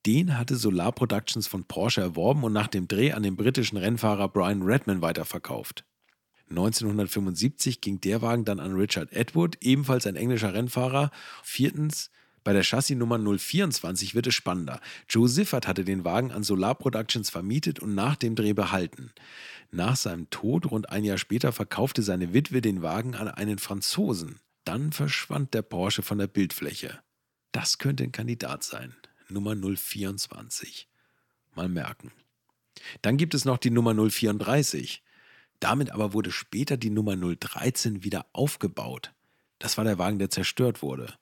Den hatte Solar Productions von Porsche erworben und nach dem Dreh an den britischen Rennfahrer Brian Redman weiterverkauft. 1975 ging der Wagen dann an Richard Edward, ebenfalls ein englischer Rennfahrer. Viertens, bei der Chassis Nummer 024 wird es spannender. Joe Siffert hatte den Wagen an Solar Productions vermietet und nach dem Dreh behalten. Nach seinem Tod rund ein Jahr später verkaufte seine Witwe den Wagen an einen Franzosen. Dann verschwand der Porsche von der Bildfläche. Das könnte ein Kandidat sein. Nummer 024. Mal merken. Dann gibt es noch die Nummer 034. Damit aber wurde später die Nummer 013 wieder aufgebaut. Das war der Wagen, der zerstört wurde.